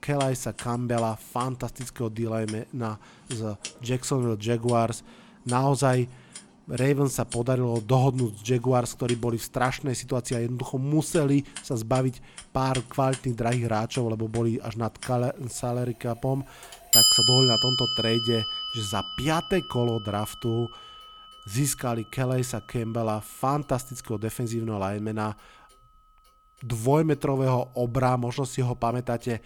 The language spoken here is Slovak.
Kelasa Campbella, fantastického dilema z Jacksonville Jaguars. Naozaj, Raven sa podarilo dohodnúť s Jaguars, ktorí boli v strašnej situácii a jednoducho museli sa zbaviť pár kvalitných drahých hráčov, lebo boli až nad salary capom, tak sa dohodli na tomto trade, že za 5. kolo draftu získali Callies a Campbella, fantastického defenzívneho linemana, dvojmetrového obra, možno si ho pamätáte,